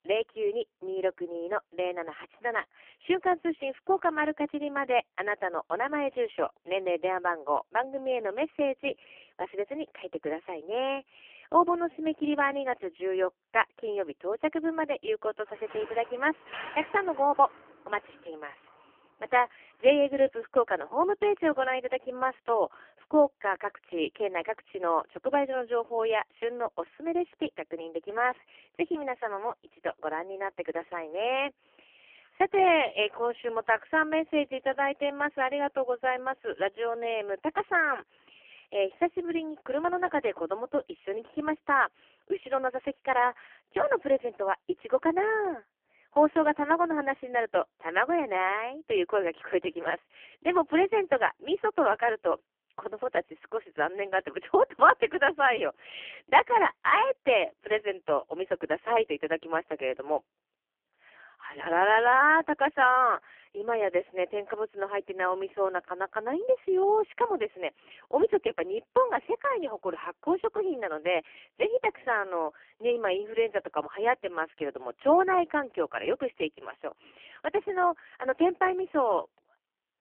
0 9 2 2 6 2の0 7 8 7瞬間通信福岡丸かちりまであなたのお名前、住所、年齢、電話番号番組へのメッセージ忘れずに書いてくださいね応募の締め切りは2月14日金曜日到着分まで有効とさせていただきますたくさんのご応募お待ちしています。また、JA グループ福岡のホームページをご覧いただきますと、福岡各地、県内各地の直売所の情報や旬のおすすめレシピ確認できます。ぜひ皆様も一度ご覧になってくださいね。さて、えー、今週もたくさんメッセージいただいています。ありがとうございます。ラジオネーム、たかさん。えー、久しぶりに車の中で子どもと一緒に聞きました。後ろの座席から、今日のプレゼントはイチゴかな放送が卵の話になると卵やないという声が聞こえてきます。でもプレゼントが味噌とわかると子どもたち少し残念があってもちょっと待ってくださいよ。だからあえて「プレゼントお味噌ください」といただきましたけれども。あららら,らタカさん今やですね添加物の入ってないお味噌なかなかないんですよしかもですねお味噌ってやっぱ日本が世界に誇る発酵食品なのでぜひたくさんあのね今インフルエンザとかも流行ってますけれども腸内環境からよくししていきましょう私のあの天杯味噌